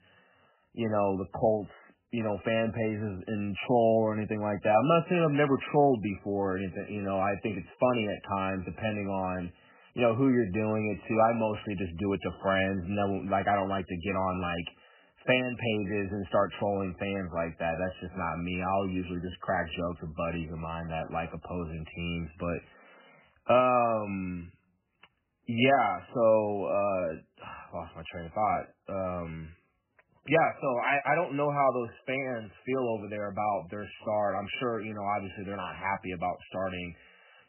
you know, the Colts, you know, fan pages and troll or anything like that. I'm not saying I've never trolled before or anything. You know, I think it's funny at times, depending on, you know, who you're doing it to. I mostly just do it to friends. No, like I don't like to get on like fan pages and start trolling fans like that that's just not me I'll usually just crack jokes with buddies of mine that like opposing teams but um yeah so uh lost my train of thought um yeah so I I don't know how those fans feel over there about their start I'm sure you know obviously they're not happy about starting